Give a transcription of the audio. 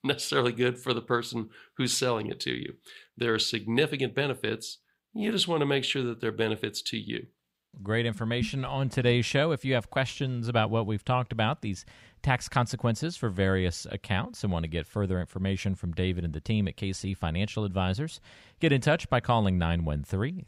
necessarily good for the person who's selling it to you. There are significant benefits. And you just want to make sure that they're benefits to you. Great information on today's show. If you have questions about what we've talked about, these tax consequences for various accounts, and want to get further information from David and the team at KC Financial Advisors, get in touch by calling